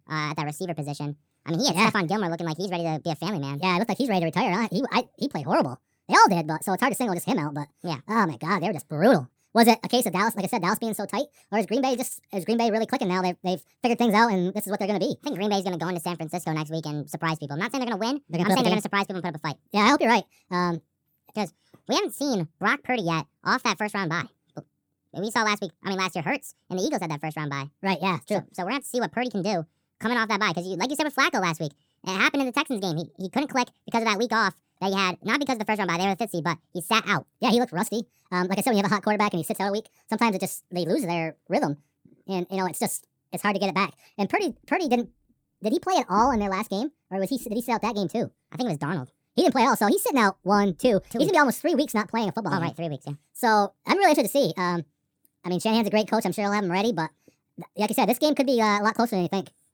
uh, at that receiver position. I mean, he had yeah. Stefan Gilmore looking like he's ready to be a family man. Yeah, it looked like he's ready to retire. Huh? He, I, he played horrible. They all did, but so it's hard to single just him out. But yeah, oh my God, they were just brutal. Was it a case of Dallas, like I said, Dallas being so tight, or is Green Bay just is Green Bay really clicking now? they they've, they've figured things out and this is what they're going to be i think green bay's going to go into san francisco next week and surprise people i'm not saying they're going to win they're gonna i'm saying they're going to surprise people and put up a fight yeah i hope you're right because um, we haven't seen brock purdy yet off that first round bye we saw last week i mean last year hurts and the eagles had that first round bye right yeah true so, so we're going to have to see what purdy can do coming off that bye because you like you said with flacco last week it happened in the Texans game. He he couldn't click because of that week off that he had. Not because of the first round by they were the fifth seed, but he sat out. Yeah, he looked rusty. Um, like I said, when you have a hot quarterback and he sits out a week, sometimes it just they lose their rhythm, and you know it's just it's hard to get it back. And Purdy Purdy didn't did he play at all in their last game, or was he did he sit out that game too? I think it was Donald. He didn't play at all, so he's sitting out one, two. two he's weeks. gonna be almost three weeks not playing a football oh, game. All right, three weeks, yeah. So I'm really interested to see. Um, I mean, Shanahan's a great coach. I'm sure he'll have him ready, but th- like you said, this game could be uh, a lot closer than you think.